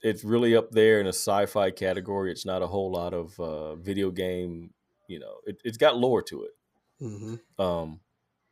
it's really up there in a sci-fi category. It's not a whole lot of uh video game, you know. It, it's got lore to it, mm-hmm. um